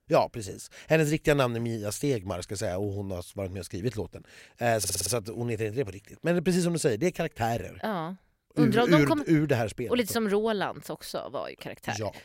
Ja, precis. Hennes riktiga namn är Mia Stegmar, ska säga. och hon har varit med och skrivit låten. Eh, så att hon heter inte det på riktigt. Men precis som du säger, det är karaktärer ja. om ur, ur, de kom... ur det här spelet. Och lite som Rolands också, var ju karaktärer. Ja.